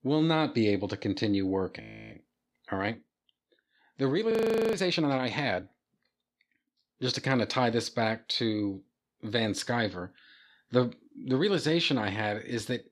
will not be able to continue working. All right? The realization that I had, just to kind of tie this back to Van Sciver, the, the realization I had is that,